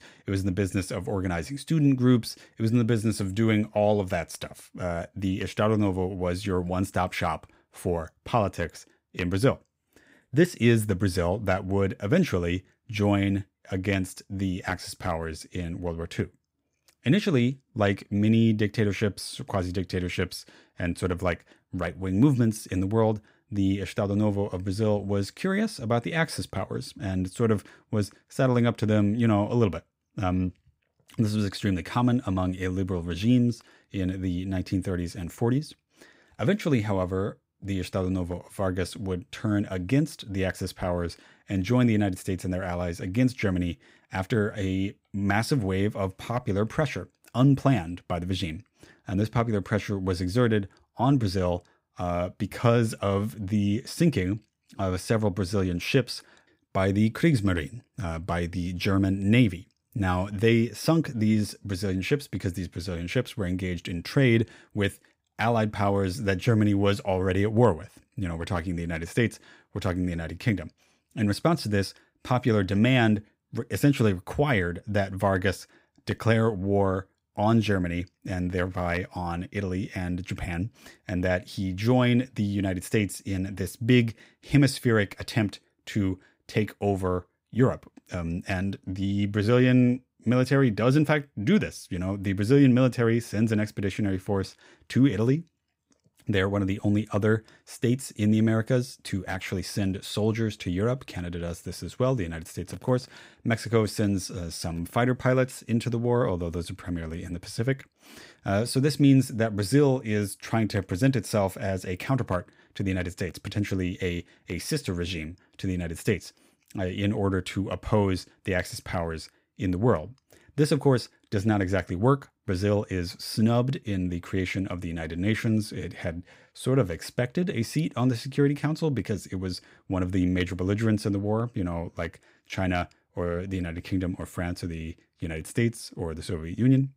It was in the business of organizing student groups. It was in the business of doing all of that stuff. Uh, the Estado Novo was your one-stop shop for politics in Brazil. This is the Brazil that would eventually join against the Axis powers in World War II. Initially, like many dictatorships, quasi dictatorships, and sort of like right wing movements in the world, the Estado Novo of Brazil was curious about the Axis powers and sort of was settling up to them, you know, a little bit. Um, this was extremely common among illiberal regimes in the 1930s and 40s. Eventually, however, the Estado Novo Vargas would turn against the Axis powers and join the United States and their allies against Germany after a massive wave of popular pressure, unplanned by the regime. And this popular pressure was exerted on Brazil uh, because of the sinking of several Brazilian ships by the Kriegsmarine, uh, by the German Navy. Now, they sunk these Brazilian ships because these Brazilian ships were engaged in trade with. Allied powers that Germany was already at war with. You know, we're talking the United States, we're talking the United Kingdom. In response to this, popular demand essentially required that Vargas declare war on Germany and thereby on Italy and Japan, and that he join the United States in this big hemispheric attempt to take over Europe. Um, and the Brazilian military does in fact do this you know the brazilian military sends an expeditionary force to italy they're one of the only other states in the americas to actually send soldiers to europe canada does this as well the united states of course mexico sends uh, some fighter pilots into the war although those are primarily in the pacific uh, so this means that brazil is trying to present itself as a counterpart to the united states potentially a a sister regime to the united states uh, in order to oppose the axis powers in the world. This, of course, does not exactly work. Brazil is snubbed in the creation of the United Nations. It had sort of expected a seat on the Security Council because it was one of the major belligerents in the war, you know, like China or the United Kingdom or France or the United States or the Soviet Union.